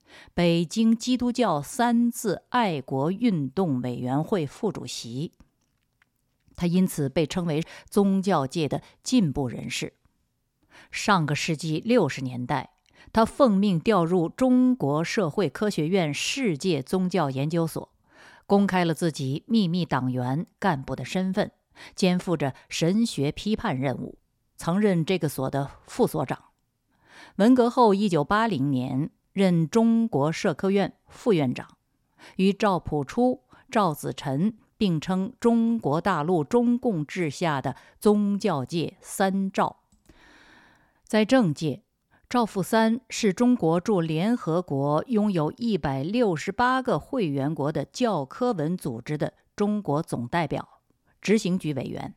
北京基督教三自爱国运动委员会副主席，他因此被称为宗教界的进步人士。上个世纪六十年代，他奉命调入中国社会科学院世界宗教研究所，公开了自己秘密党员干部的身份，肩负着神学批判任务，曾任这个所的副所长。文革后，一九八零年。任中国社科院副院长，与赵朴初、赵子晨并称中国大陆中共治下的宗教界“三赵”。在政界，赵富三是中国驻联合国拥有一百六十八个会员国的教科文组织的中国总代表、执行局委员